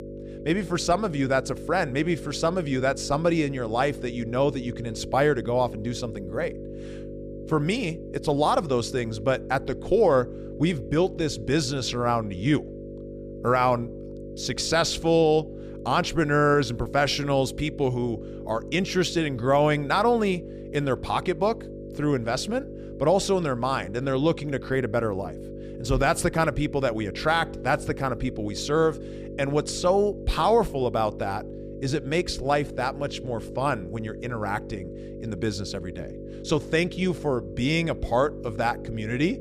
Maybe for some of you, that's a friend. Maybe for some of you, that's somebody in your life that you know that you can inspire to go off and do something great. For me, it's a lot of those things, but at the core, we've built this business around you, around successful entrepreneurs and professionals, people who are interested in growing, not only in their pocketbook through investment, but also in their mind, and they're looking to create a better life. And so that's the kind of people that we attract. That's the kind of people we serve. And what's so powerful about that is it makes life that much more fun when you're interacting in the business every day. So thank you for being a part of that community.